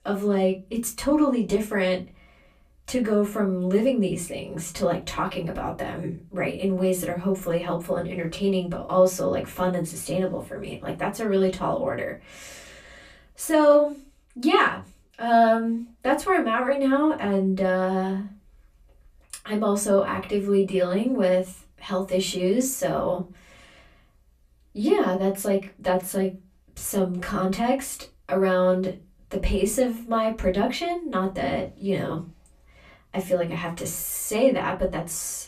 of like it's totally different to go from living these things to like talking about them right in ways that are hopefully helpful and entertaining but also like fun and sustainable for me like that's a really tall order so yeah um that's where i'm at right now and uh, i'm also actively dealing with health issues so yeah that's like that's like some context around the pace of my production. Not that, you know, I feel like I have to say that, but that's,